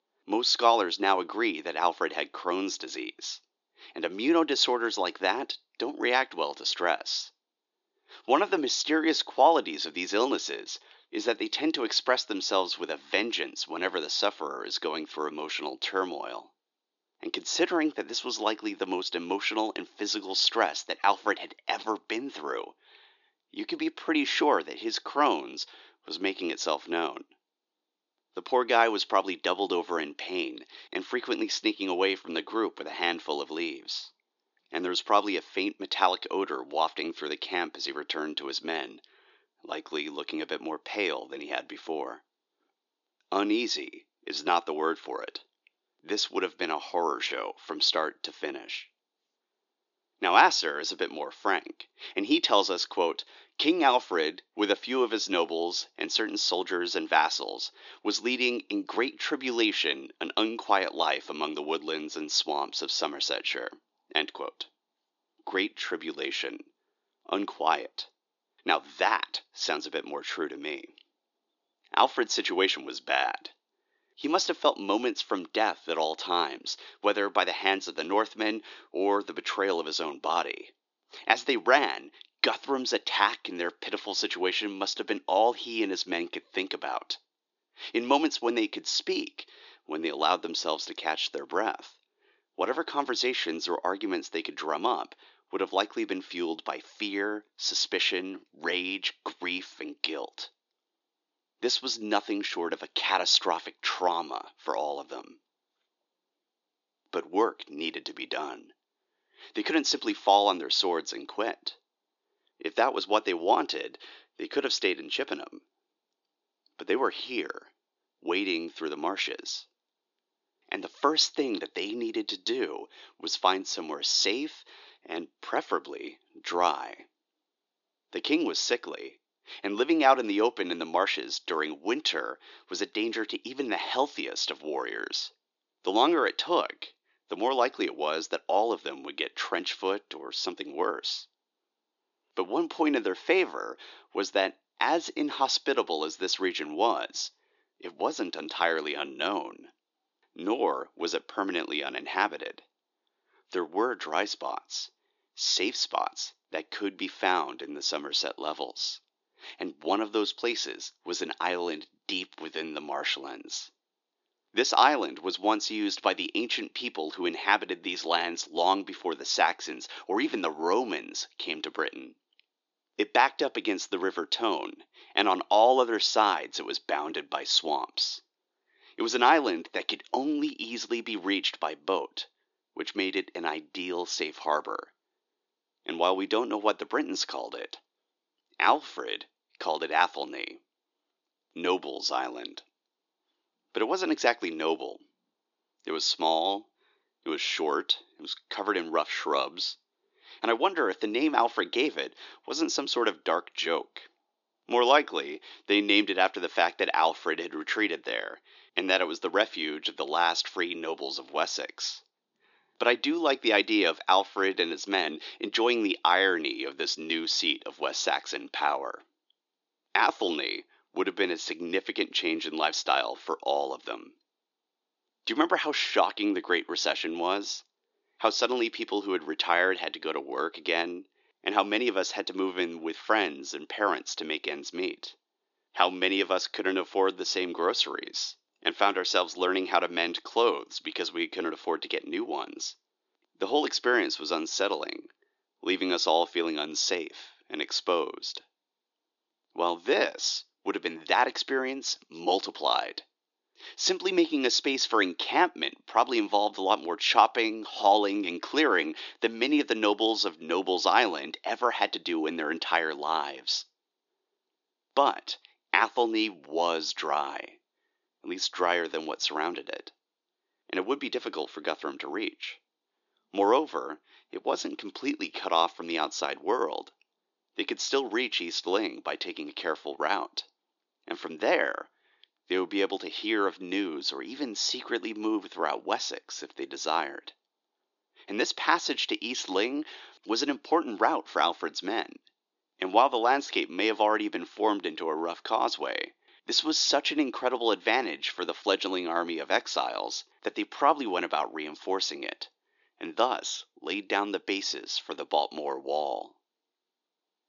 Most scholars now agree that Alfred had Crohn's disease, and immunodisorders like that don't react well to stress. One of the mysterious qualities of these illnesses is that they tend to express themselves with a vengeance whenever the sufferer is going through emotional turmoil. And considering that this was likely the most emotional and physical stress that Alfred had ever been through, you could be pretty sure that his crones was making itself known. The poor guy was probably doubled over in pain and frequently sneaking away from the group with a handful of leaves. And there was probably a faint metallic odor wafting through the camp as he returned to his men, likely looking a bit more pale than he had before. Uneasy is not the word for it. This would have been a horror show from start to finish. Now, Asser is a bit more frank, and he tells us, quote, King Alfred, with a few of his nobles and certain soldiers and vassals, was leading in great tribulation an unquiet life among the woodlands and swamps of Somersetshire. End quote. Great tribulation. Unquiet. Now, that sounds a bit more true to me. Alfred's situation was bad. He must have felt moments from death at all times, whether by the hands of the Northmen or the betrayal of his own body. As they ran, Guthrum's attack in their pitiful situation must have been all he and his men could think about. In moments when they could speak, when they allowed themselves to catch their breath, whatever conversations or arguments they could drum up would have likely been fueled by fear, suspicion, rage, grief, and guilt. This was nothing short of a catastrophic trauma for all of them. But work needed to be done. They couldn't simply fall on their swords and quit. If that was what they wanted, they could have stayed in Chippenham. But they were here, wading through the marshes. And the first thing that they needed to do was find somewhere safe and, preferably, dry. The king was sickly. And living out in the open in the marshes during winter was a danger to even the healthiest of warriors. The longer it took, the more likely it was that all of them would get trench foot or something worse. But one point in their favor was that as inhospitable as this region was, it wasn't entirely unknown, nor was it permanently uninhabited. There were dry spots, safe spots that could be found in the Somerset levels. And one of those places was an island deep within the marshlands. This island was once used by the ancient people who inhabited these lands long before the Saxons or even the Romans came to Britain. It backed up against the River Tone, and on all other sides it was bounded by swamps. It was an island that could only easily be reached by boat, which made it an ideal safe harbor. And while we don't know what the Britons called it, Alfred. Called it Athelney, Noble's Island. But it wasn't exactly noble. It was small, it was short, it was covered in rough shrubs, and I wonder if the name Alfred gave it wasn't some sort of dark joke. More likely, they named it after the fact that Alfred had retreated there, and that it was the refuge of the last free nobles of Wessex. But I do like the idea of Alfred and his men enjoying the irony of this new seat of West Saxon power. Athelney would have been a significant change in lifestyle for all of them. Do you remember how shocking the Great Recession was? How suddenly people who had retired had to go to work again, and how many of us had to move in with friends and parents to make ends meet? How many of us couldn't afford the same groceries and found ourselves learning how to mend clothes because we couldn't afford to get new ones? The whole experience was unsettling, leaving us all feeling unsafe and exposed. Well, this would have been that experience multiplied. Simply making a space for encampment probably involved a lot more chopping, hauling, and clearing than many of the nobles of Nobles Island ever had to do in their entire lives. But Athelney was dry, at least drier than what surrounded it, and it would be difficult for Guthrum to reach. Moreover, it wasn't completely cut off from the outside world. They could still reach East Ling by taking a careful route, and from there they would be able to hear of news or even secretly move throughout Wessex if they desired. And this passage to East Ling was an important route for Alfred's men, and while the landscape may have already been formed into a rough causeway, this was such an incredible advantage for the fledgling army of exiles that they probably went about reinforcing it, and thus laid down the basis for the Baltimore Wall.